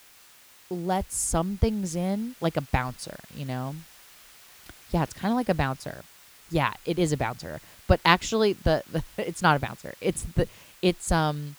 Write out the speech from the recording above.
let some things in like a bouncer you know yeah, it's kind of like a bouncer. Yeah, it is a bouncer, but actually, the, the it's not a bouncer. It's the it's um